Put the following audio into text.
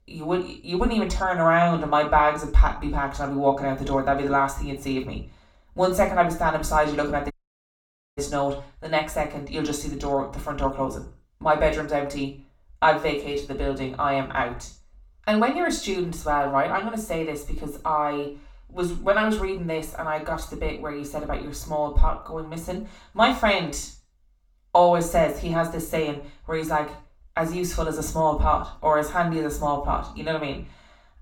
you would you wouldn't even turn around and my bags would be packed, and I'd be walking out the door. That'd be the last thing you'd see of me. One second, I'd be standing beside you looking at this note. the next second you'll just see the door the front door closing. My bedroom's empty. I've vacated the building. I am out. And when you're a student as well, right? I'm going to say this because I was when I was reading this and I got to the bit where you said about your small pot going missing. My friend always says he has this saying where he's like as useful as a small pot or as handy as a small pot. You know what I mean?